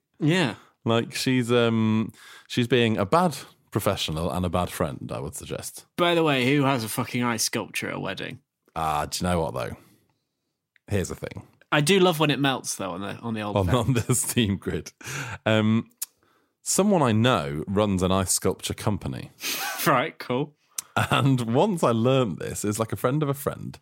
Yeah, like she's um, she's being a bad professional and a bad friend. I would suggest. By the way, who has a fucking ice sculpture at a wedding? Ah, uh, do you know what though? Here's the thing. I do love when it melts though on the on the old on, on the steam grid. Um, someone I know runs an ice sculpture company. Right, cool. And once I learned this, it was like a friend of a friend.